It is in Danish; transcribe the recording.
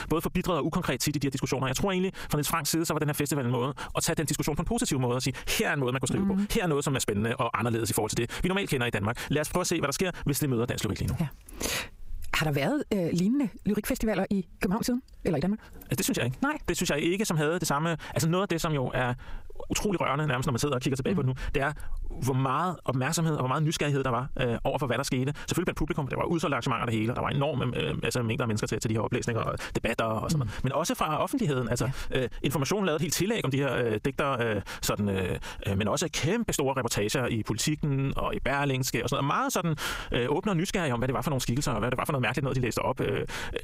både forbitret og ukonkret tit i de her diskussioner. Jeg tror egentlig, fra Nils Franks side, så var den her festival en måde at tage den diskussion på en positiv måde og sige, her er en måde, man kan skrive mm. på. Her er noget, som er spændende og anderledes i forhold til det, vi normalt kender i Danmark. Lad os prøve at se, hvad der sker, hvis det møder dansk lyrik lige nu. Ja. Har der været øh, lignende lyrikfestivaler i København siden, eller i Danmark? Altså, det synes jeg ikke. Nej? Det synes jeg ikke, som havde det samme... Altså, noget af det, som jo er utrolig rørende, nærmest, når man sidder og kigger tilbage mm. på det nu, det er hvor meget opmærksomhed og hvor meget nysgerrighed der var øh, over for hvad der skete. Selvfølgelig blandt publikum, for der var udsolgte arrangementer og det hele, og der var enormt øh, altså, mængder af mennesker til, til de her oplæsninger og debatter og sådan noget. Mm. Men også fra offentligheden. Altså, ja. øh, informationen lavede et helt tillæg om de her øh, digter, øh, sådan, øh, øh, men også kæmpe store reportager i politikken og i Berlingske og sådan noget. Og meget sådan... Øh, åbner og om, hvad det var for nogle skikkelser, og hvad det var for noget mærkeligt noget, de læste op. Øh,